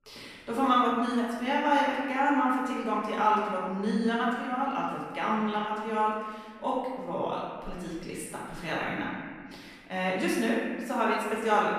Då får man vårt nyhetsbrev varje vecka, man får tillgång till allt vårt nya material, allt vårt gamla material och vår politiklista på fredagarna. Just nu så har vi ett